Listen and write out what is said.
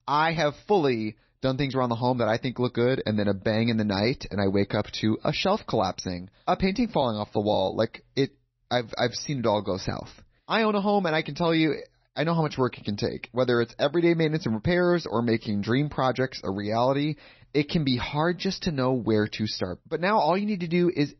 i have fully done things around the home that i think look good and then a bang in the night and i wake up to a shelf collapsing a painting falling off the wall like it i've, I've seen it all go south i own a home and i can tell you I know how much work it can take. Whether it's everyday maintenance and repairs or making dream projects a reality, it can be hard just to know where to start. But now all you need to do is